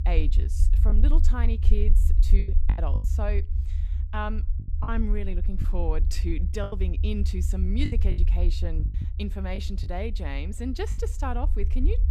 ages from little tiny kids to adults so um, i'm really looking forward to delving into some music education information today james and just to start off with can you